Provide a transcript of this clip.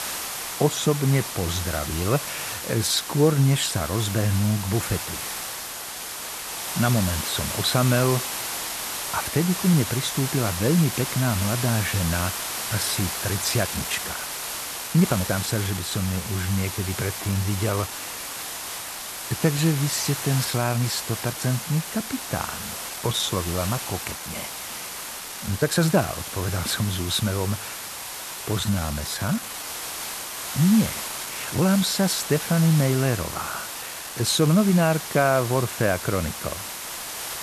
osobne pozdravil, skôr než sa rozbehnú k bufetu. Na moment som osamel a vtedy ku mne pristúpila veľmi pekná mladá žena, asi triciatnička. Nepamätám sa, že by som ju už niekedy predtým videl. Takže vy ste ten slávny stopercentný kapitán, oslovila ma koketne. Tak sa zdá, odpovedal som s úsmevom. Poznáme sa? Nie. Volám sa Stefany Mejlerová. Som novinárka Vorfea Chronicle.